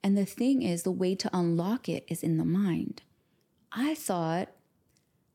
and the thing is the way to unlock it is in the mind i thought